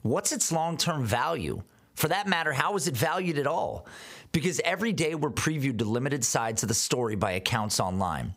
What's its long term value? For that matter, how is it valued at all? Because every day we're previewed to limited sides of the story by accounts online.